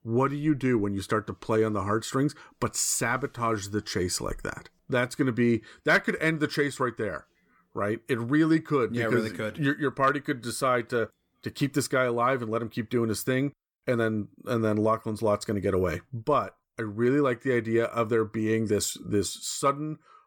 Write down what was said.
What do you do when you start to play on the heartstrings, but sabotage the chase like that? That's going to be, that could end the chase right there, right? It really could. Yeah, it really could. Your, your party could decide to to keep this guy alive and let him keep doing his thing and then and then lachlan's lot's going to get away but i really like the idea of there being this this sudden